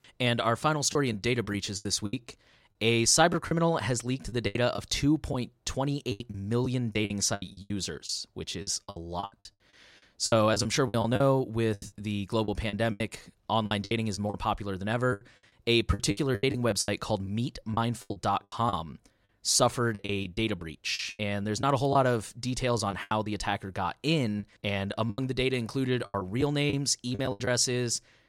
And our final story in data breaches this week a cyber criminal has leaked the data of 2.28 million dating site users, which is a lot. So, as I'm sure we all know, with the global pandemic, online dating is more popular than ever. A particular dating website called meetmindful.com suffered a data breach. And there's not a whole lot of details on how the attacker got in. And among the data included are real names, email addresses,